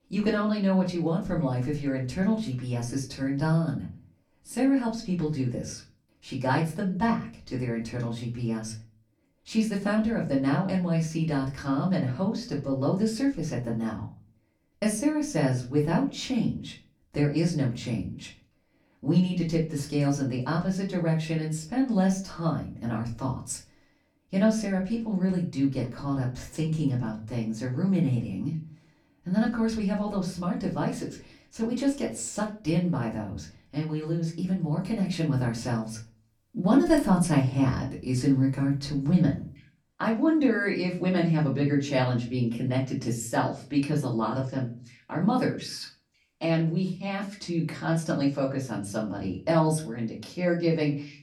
You can only know what you want from life if your internal GPS is turned on. Sarah helps people do this. She guides them back to their internal GPS. She's the founder of the nownyc.com and host of Below the Surface at the Now. As Sarah says, without change there is no change. We need to tip the scales in the opposite direction and spend less time in our thoughts. You know, Sarah, people really do get caught up thinking about things or ruminating. And then, of course, we have all those smart devices. So we just get sucked in by those and we lose even more connection with ourselves. One of the thoughts I had is in regard to women. I wonder if women have a bigger challenge being connected to self because a lot of them are mothers. And we have to constantly focus on somebody else. We're into caregiving.